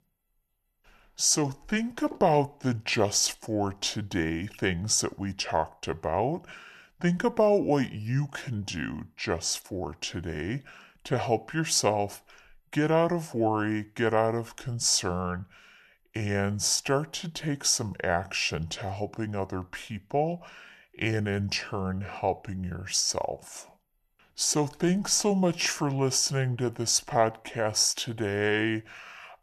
So, think about the just for today things that we talked about. Think about what you can do just for today to help yourself get out of worry, get out of concern, and start to take some action to helping other people and, in turn, helping yourself. So, thanks so much for listening to this podcast today.